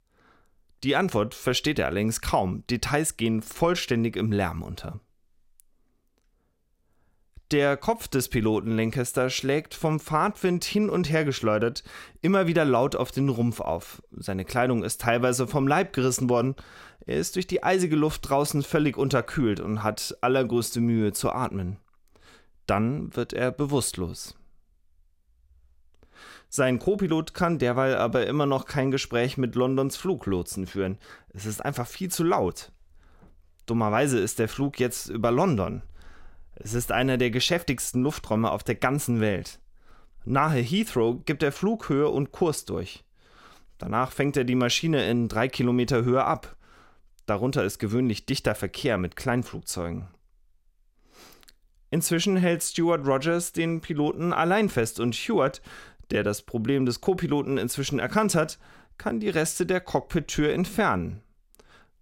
Die Antwort versteht er allerdings kaum. Details gehen vollständig im Lärm unter. Der Kopf des Piloten Lancaster schlägt vom Fahrtwind hin und her geschleudert, immer wieder laut auf den Rumpf auf. Seine Kleidung ist teilweise vom Leib gerissen worden. Er ist durch die eisige Luft draußen völlig unterkühlt und hat allergrößte Mühe zu atmen. Dann wird er bewusstlos. Sein Copilot kann derweil aber immer noch kein Gespräch mit Londons Fluglotsen führen. Es ist einfach viel zu laut. Dummerweise ist der Flug jetzt über London. Es ist einer der geschäftigsten Lufträume auf der ganzen Welt. Nahe Heathrow gibt er Flughöhe und Kurs durch. Danach fängt er die Maschine in drei Kilometer Höhe ab. Darunter ist gewöhnlich dichter Verkehr mit Kleinflugzeugen. Inzwischen hält Stuart Rogers den Piloten allein fest und Stuart, der das Problem des co inzwischen erkannt hat, kann die Reste der Cockpit-Tür entfernen.